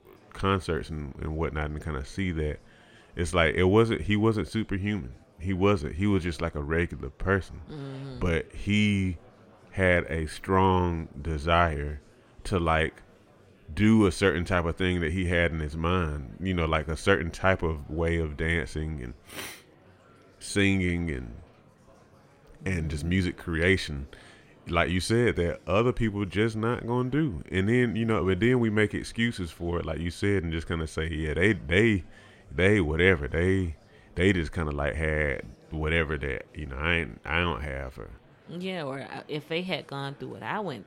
concerts and, and whatnot and kind of see that it's like it wasn't, he wasn't superhuman, he wasn't, he was just like a regular person, mm-hmm. but he had a strong desire to like. Do a certain type of thing that he had in his mind, you know, like a certain type of way of dancing and singing and and mm-hmm. just music creation, like you said, that other people just not gonna do. And then you know, but then we make excuses for it, like you said, and just kind of say, yeah, they, they, they, whatever, they, they just kind of like had whatever that you know, I, ain't, I don't have her. Yeah, or if they had gone through what I